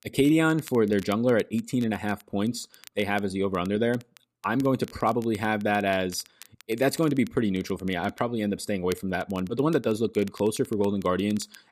Acadian for their jungler at 18 and a half points, they have as the over-under there. I'm going to probably have that as... If that's going to be pretty neutral for me. I probably end up staying away from that one. But the one that does look good, closer for Golden Guardians,